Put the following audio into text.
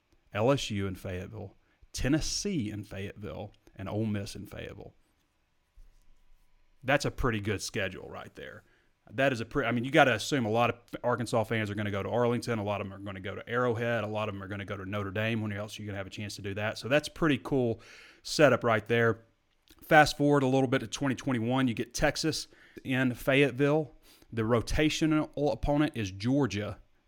LSU in Fayetteville, Tennessee in Fayetteville, and Ole Miss in Fayetteville. That's a pretty good schedule right there. That is a pretty. I mean you gotta assume a lot of Arkansas fans are gonna go to Arlington, a lot of them are gonna go to Arrowhead, a lot of them are gonna go to Notre Dame. When else you're gonna have a chance to do that. So that's pretty cool setup right there. Fast forward a little bit to 2021. You get Texas in Fayetteville. The rotational opponent is Georgia.